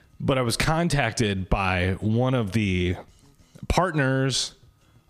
but i was contacted by one of the partners